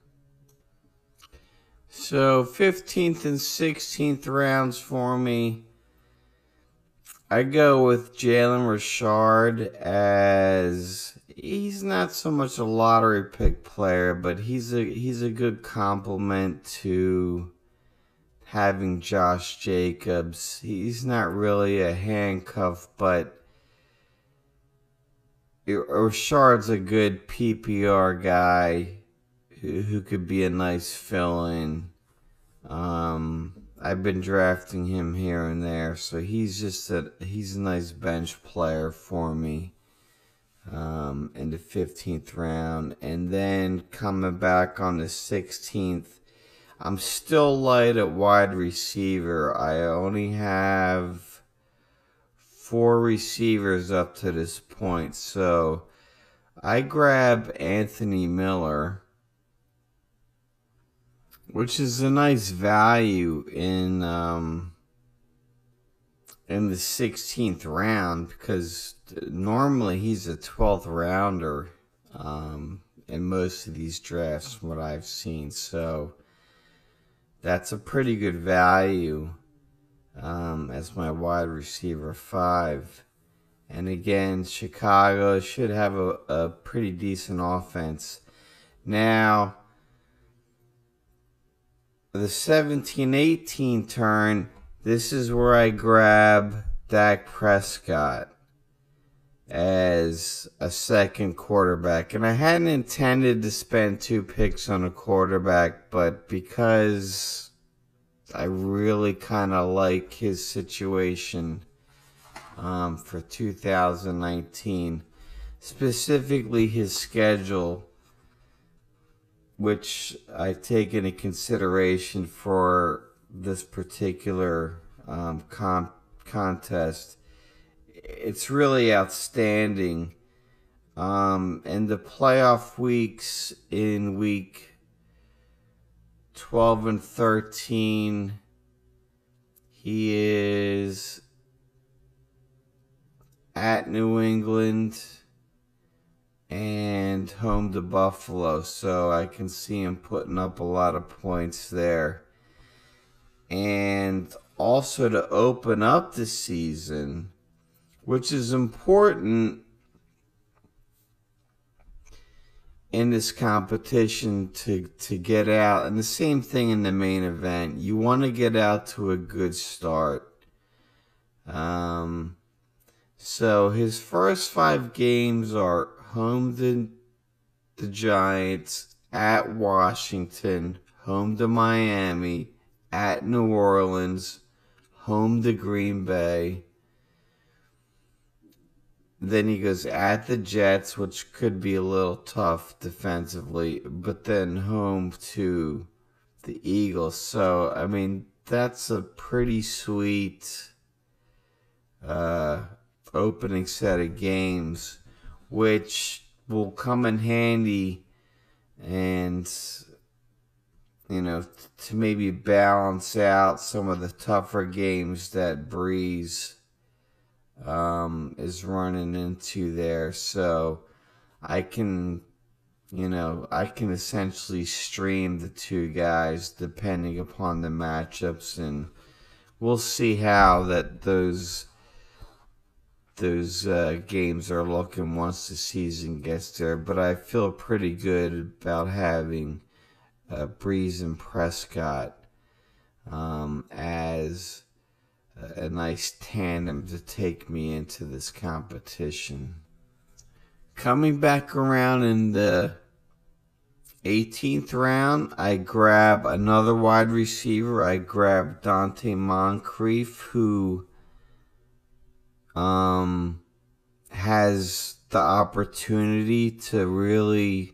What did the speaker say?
So fifteenth and sixteenth rounds for me. I go with Jalen Richard as he's not so much a lottery pick player, but he's a he's a good complement to having Josh Jacobs. He's not really a handcuff, but Richard's a good PPR guy who, who could be a nice fill in. Um, I've been drafting him here and there, so he's just a he's a nice bench player for me. Um, in the fifteenth round. And then coming back on the sixteenth, I'm still light at wide receiver. I only have four receivers up to this point, so i grab anthony miller which is a nice value in um, in the 16th round because normally he's a 12th rounder um, in most of these drafts what i've seen so that's a pretty good value um, as my wide receiver 5 and again chicago should have a, a pretty decent offense now the 17-18 turn this is where i grab dak prescott as a second quarterback. And I hadn't intended to spend two picks on a quarterback, but because I really kind of like his situation um, for 2019, specifically his schedule, which I take into consideration for this particular um, comp- contest, it's really outstanding. Um, and the playoff weeks in week 12 and 13, he is at New England. And home to Buffalo. So I can see him putting up a lot of points there. And also to open up the season, which is important in this competition to, to get out. And the same thing in the main event. You want to get out to a good start. Um, so his first five games are home to the Giants, at Washington, home to Miami, at New Orleans, home to Green Bay. Then he goes at the Jets, which could be a little tough defensively, but then home to. The Eagles, so I mean that's a pretty sweet uh, opening set of games, which will come in handy, and you know to maybe balance out some of the tougher games that Breeze um, is running into there. So I can you know I can essentially stream the two guys depending upon the matchups, and we'll see how that those those uh, games are looking once the season gets there. But I feel pretty good about having uh, Breeze and Prescott um, as a nice tandem to take me into this competition. Coming back around in the 18th round, I grab another wide receiver. I grab Dante Moncrief, who um, has the opportunity to really